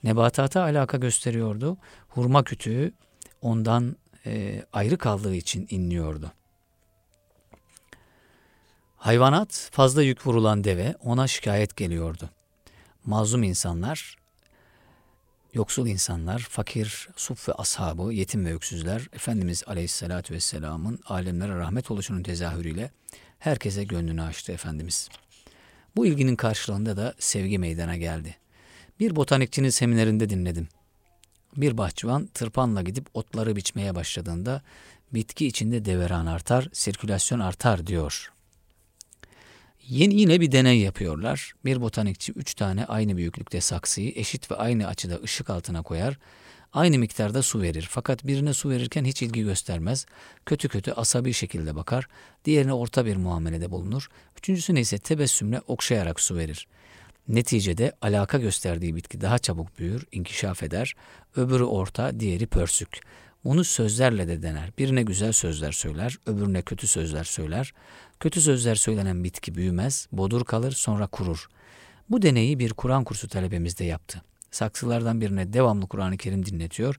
Nebatata alaka gösteriyordu. Hurma kütüğü ondan e, ayrı kaldığı için inliyordu. Hayvanat fazla yük vurulan deve ona şikayet geliyordu mazlum insanlar, yoksul insanlar, fakir, suf ve ashabı, yetim ve öksüzler, Efendimiz Aleyhisselatü Vesselam'ın alemlere rahmet oluşunun tezahürüyle herkese gönlünü açtı Efendimiz. Bu ilginin karşılığında da sevgi meydana geldi. Bir botanikçinin seminerinde dinledim. Bir bahçıvan tırpanla gidip otları biçmeye başladığında bitki içinde deveran artar, sirkülasyon artar diyor Yeni yine bir deney yapıyorlar. Bir botanikçi üç tane aynı büyüklükte saksıyı eşit ve aynı açıda ışık altına koyar. Aynı miktarda su verir. Fakat birine su verirken hiç ilgi göstermez. Kötü kötü asabi şekilde bakar. Diğerine orta bir muamelede bulunur. Üçüncüsüne ise tebessümle okşayarak su verir. Neticede alaka gösterdiği bitki daha çabuk büyür, inkişaf eder. Öbürü orta, diğeri pörsük. Bunu sözlerle de dener. Birine güzel sözler söyler, öbürüne kötü sözler söyler. Kötü sözler söylenen bitki büyümez, bodur kalır sonra kurur. Bu deneyi bir Kur'an kursu talebemiz yaptı. Saksılardan birine devamlı Kur'an-ı Kerim dinletiyor,